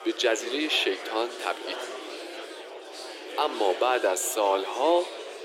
به جزیره شیطان تبعید میکنن. اما بعد از سالها،